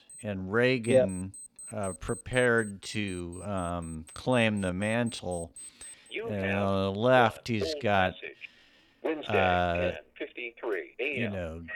and Reagan yep. uh, prepared to um, claim the mantle. And on the left, he's got, uh, you know,